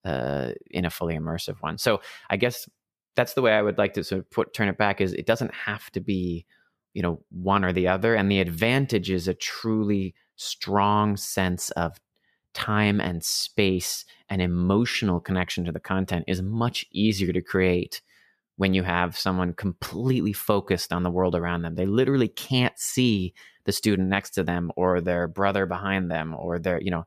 uh, in a fully immersive one? So I guess that's the way I would like to sort of put turn it back is it doesn't have to be you know, one or the other. And the advantage is a truly strong sense of time and space and emotional connection to the content is much easier to create when you have someone completely focused on the world around them. They literally can't see the student next to them or their brother behind them or their, you know,